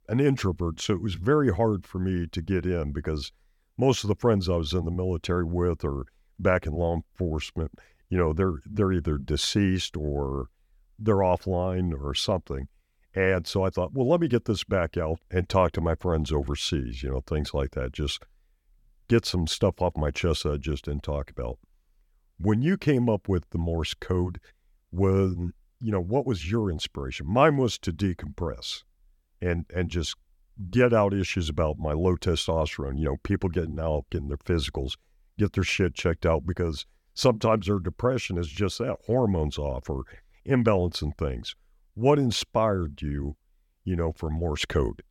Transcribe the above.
an introvert, so it was very hard for me to get in because most of the friends I was in the military with or back in law enforcement, you know, they're they're either deceased or they're offline or something. And so I thought, well, let me get this back out and talk to my friends overseas, you know, things like that. Just get some stuff off my chest that I just didn't talk about. When you came up with the Morse code, when, you know, what was your inspiration? Mine was to decompress and, and just get out issues about my low testosterone, you know, people getting out, getting their physicals, get their shit checked out because sometimes their depression is just that hormones off or imbalance and things. What inspired you? You know, for Morse code.